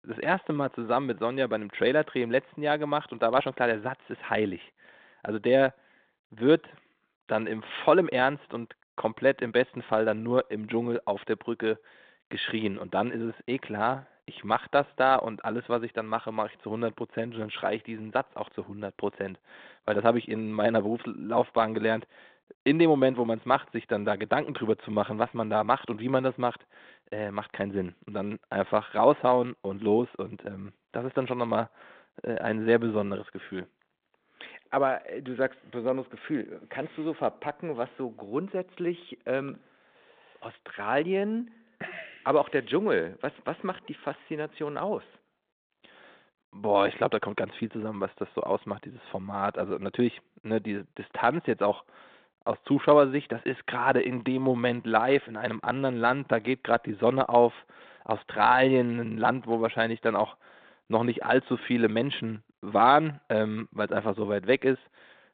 das erste Mal zusammen mit Sonja bei einem Trailer-Dreh im letzten Jahr gemacht und da war schon klar, der Satz ist heilig. Also der wird dann im vollem Ernst und komplett im besten Fall dann nur im Dschungel auf der Brücke geschrien und dann ist es eh klar, ich mache das da und alles, was ich dann mache, mache ich zu 100% und dann schreie ich diesen Satz auch zu 100%, weil das habe ich in meiner Berufslaufbahn gelernt. In dem Moment, wo man es macht, sich dann da Gedanken drüber zu machen, was man da macht und wie man das macht, äh, macht keinen Sinn. Und dann einfach raushauen und los und ähm, das ist dann schon nochmal äh, ein sehr besonderes Gefühl. Aber äh, du sagst besonderes Gefühl. Kannst du so verpacken, was so grundsätzlich ähm, Australien Aber auch der Dschungel. Was, was macht die Faszination aus? Boah, ich glaube, da kommt ganz viel zusammen, was das so ausmacht, dieses Format. Also, natürlich, ne, diese Distanz jetzt auch aus Zuschauersicht, das ist gerade in dem Moment live in einem anderen Land. Da geht gerade die Sonne auf. Australien, ein Land, wo wahrscheinlich dann auch noch nicht allzu viele Menschen waren, ähm, weil es einfach so weit weg ist.